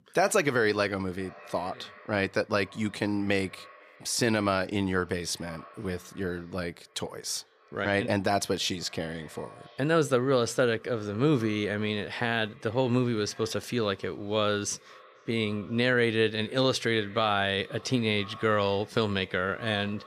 that's like a very lego movie thought yeah. right that like you can make cinema in your basement with your like toys right, right? And, and that's what she's carrying forward and that was the real aesthetic of the movie i mean it had the whole movie was supposed to feel like it was being narrated and illustrated by a teenage girl filmmaker and